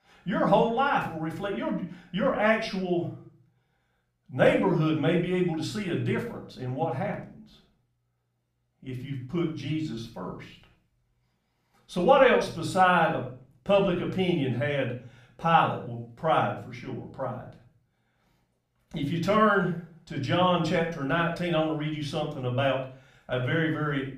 Your whole life will reflect. Your, your actual neighborhood may be able to see a difference in what happens if you put Jesus first. So what else beside a Public opinion had Pilate, well, pride for sure, pride. If you turn to John chapter 19, I want to read you something about a very, very